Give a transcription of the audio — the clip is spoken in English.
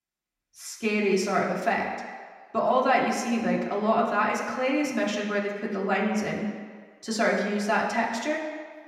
scary sort of effect. But all that you see, like, a lot of that is clay, especially where they've put the lines in to sort of use that texture.